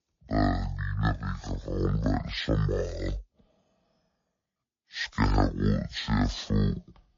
der ligner Rikard Ravnvald så meget, skal have råd til at få